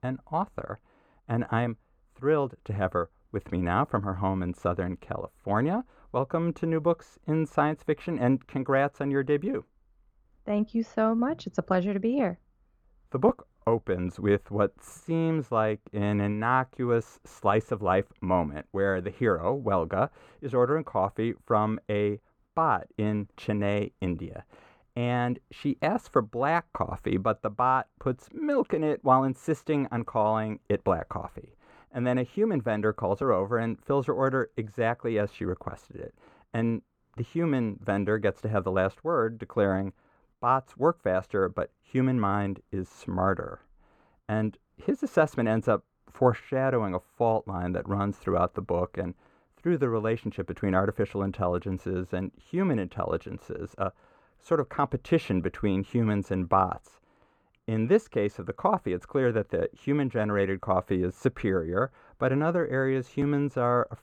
an author. And I'm thrilled to have her with me now from her home in Southern California. Welcome to New Books in Science Fiction and congrats on your debut. Thank you so much. It's a pleasure to be here. The book Opens with what seems like an innocuous slice of life moment where the hero, Welga, is ordering coffee from a bot in Chennai, India. And she asks for black coffee, but the bot puts milk in it while insisting on calling it black coffee. And then a human vendor calls her over and fills her order exactly as she requested it. And the human vendor gets to have the last word, declaring, Bots work faster, but human mind is smarter. And his assessment ends up foreshadowing a fault line that runs throughout the book and through the relationship between artificial intelligences and human intelligences, a sort of competition between humans and bots. In this case of the coffee, it's clear that the human generated coffee is superior, but in other areas, humans are